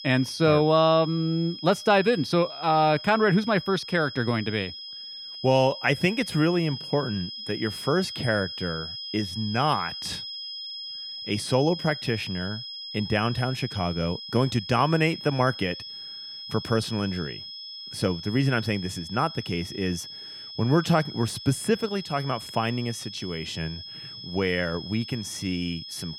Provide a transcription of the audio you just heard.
And so yeah. um, let's dive in. So, uh, Conrad, who's my first character going to be? Well, I think it's really important that your first character is not a solo practitioner in downtown Chicago going to dominate the market for personal injury. So, the reason I'm saying this is not the case is when we're talking, we're specifically talking about finding a situation where we can see some